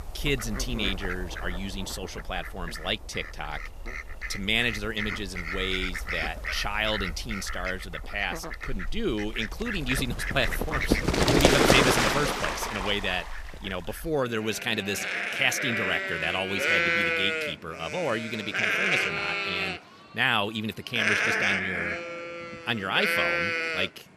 kids and teenagers are using social platforms like TikTok to manage their images in ways that child and teen stars of the past couldn't do including using those platforms to become famous in the first place in a way that you know before there was kind of this casting director that always had to be the gatekeeper of oh are you going to become famous or not and now even if the camera's just on your on your iPhone like